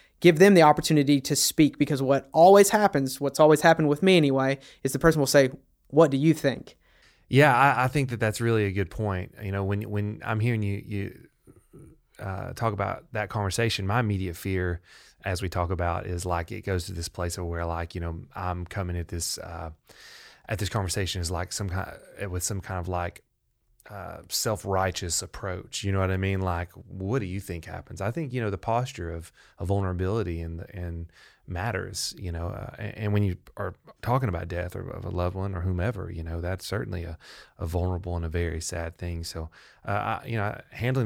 give them the opportunity to speak because what always happens, what's always happened with me anyway, is the person will say, "What do you think?" Yeah, I, I think that that's really a good point. You know, when when I'm hearing you you uh, talk about that conversation, my immediate fear, as we talk about, is like it goes to this place where, like, you know, I'm coming at this. Uh, at this conversation is like some kind of, with some kind of like uh self-righteous approach you know what I mean like what do you think happens I think you know the posture of a vulnerability in and matters you know uh, and, and when you are talking about death or of a loved one or whomever you know that's certainly a, a vulnerable and a very sad thing so uh, I you know